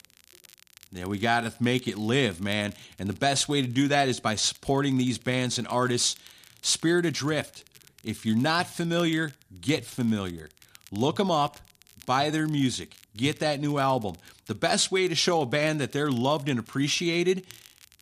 then yeah, we gotta make it live, man. And the best way to do that is by supporting these bands and artists. Spirit Adrift, if you're not familiar, get familiar. Look them up, buy their music. Get that new album. The best way to show a band that they're loved and appreciated